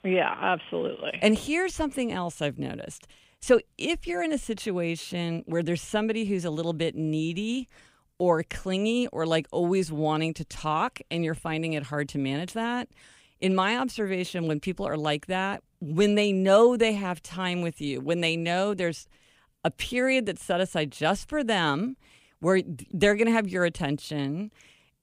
Yeah, absolutely. And here's something else I've noticed. So, if you're in a situation where there's somebody who's a little bit needy or clingy or like always wanting to talk and you're finding it hard to manage that, in my observation, when people are like that, when they know they have time with you, when they know there's a period that's set aside just for them where they're going to have your attention